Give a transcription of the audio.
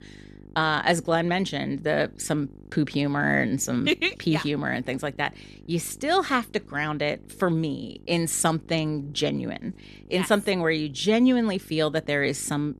uh as Glenn mentioned, the some Poop humor and some pee yeah. humor and things like that. You still have to ground it for me in something genuine, in yes. something where you genuinely feel that there is some